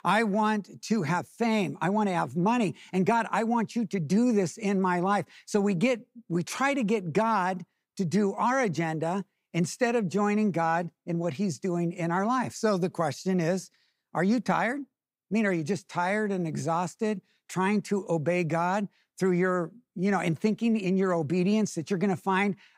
I want to have fame. I want to have money. And God, I want you to do this in my life. So we get, we try to get God to do our agenda instead of joining God in what he's doing in our life. So the question is, are you tired? I mean, are you just tired and exhausted trying to obey God through your you know and thinking in your obedience that you're going to find